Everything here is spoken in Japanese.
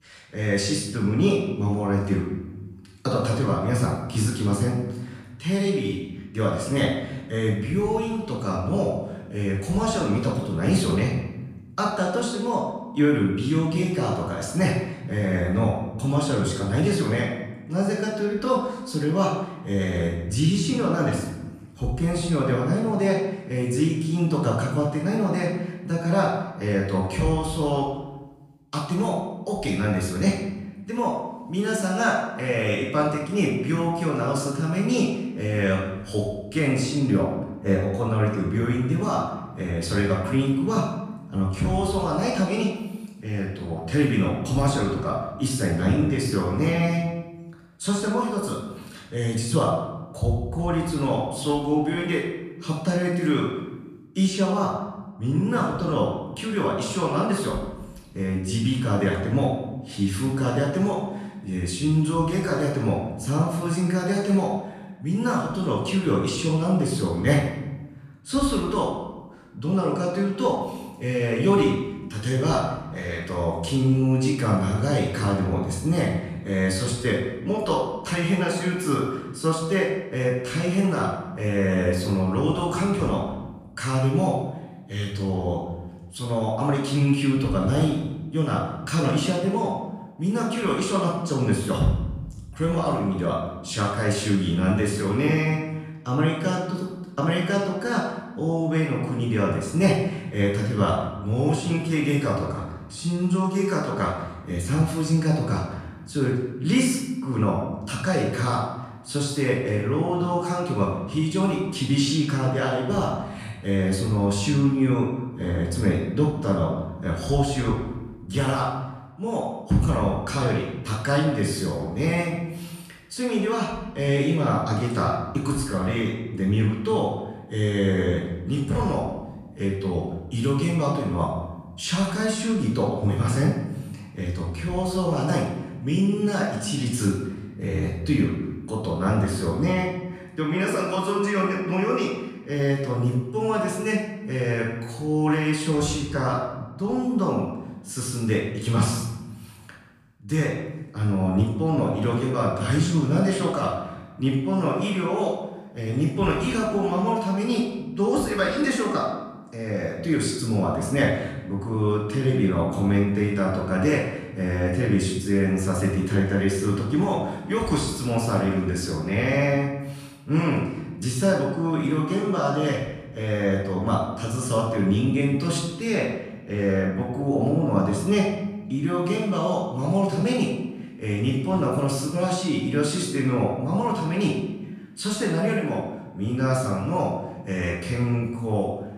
、えー、システムに守られている。あと例えば皆さん気づきませんテレビではですね、えー、病院とかの、えー、コマーシャル見たことないですよね。あったとしてもいわゆる美容ゲイとかですね、えー、のコマーシャルしかないんですよね。なぜかというとそれは、えー、自費診療なんです。保険診療ではないので税金、えー、とか関わってないのでだからえっ、ー、と競争あってもオッケーなんですよね。でも皆さんが、えー、一般的に病気を治すために、えー、保険診療、えー、行われている病院では、えー、それがクリニックはあの競争がないために、えー、とテレビのコマーシャルとか一切ないんですよね。そしてもう一つ、えー、実は国公立の総合病院でで働いていてる医者ははみんんななほと給料一すよ耳鼻科であっても皮膚科であっても心臓外科であっても産婦人科であってもみんなほとんどの給,、えーえー、給料一緒なんですよね。そうするとどうなるかというと、えー、より例えば、えー、と勤務時間長い科でもですね、えー、そしてもっと大変な手術そして、えー、大変な、えー、その労働環境の科でも、えー、とそのあまり緊急とかないような科の医者でもみんな給料一緒になっちゃうんですよ。これもある意味では社会主義なんですよね。アメリカとアメリカとか欧米の国ではですね、えー、例えば脳神経外科とか、心臓外科とか、えー、産婦人科とか、そういうリスクの高い科、そして、えー、労働環境も非常に厳しい科であれば、えー、その収入、えー、つまりドクターの報酬、ギャラも他の科より高いんですよね。そういう意味では、えー、今挙げたいくつか例、で見ると、えー、日本のえっ、ー、と医療現場というのは社会主義と思いません。えっ、ー、と競争がない、みんな一律、えー、ということなんですよね。でも皆さんご存知のように,ようにえっ、ー、と日本はですね、えー、高齢少子化どんどん進んでいきます。であの日本の医療現場は大丈夫なんでしょうか。日本の医療を日本の医学を守るためにどうすればいいんでしょうか、えー、という質問はですね僕テレビのコメンテーターとかで、えー、テレビ出演させていただいたりする時もよく質問されるんですよね、うん、実際僕医療現場で、えーとまあ、携わっている人間として、えー、僕思うのはですね医療現場を守るために、えー、日本のこの素晴らしい医療システムを守るためにそして何よりも皆さんの、えー、健康